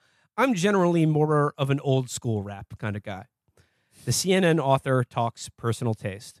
I'm generally more of an old school rap kind of guy. The CNN author talks personal taste.